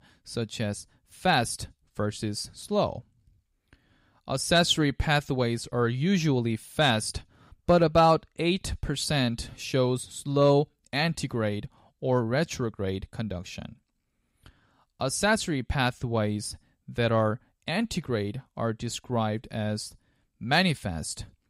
such as fast versus slow. accessory pathways are usually fast, but about 8% shows slow antigrade or retrograde conduction. accessory pathways that are antigrade are described as Manifest